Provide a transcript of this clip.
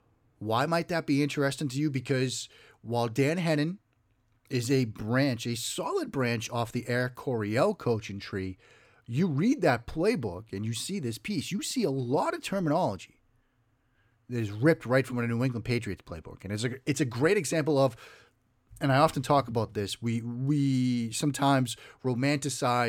Why might that be interesting to you? Because while Dan Hennan is a branch, a solid branch off the Air Coryell coaching tree, you read that playbook and you see this piece, you see a lot of terminology that is ripped right from a New England Patriots playbook. And it's a it's a great example of and I often talk about this. We we sometimes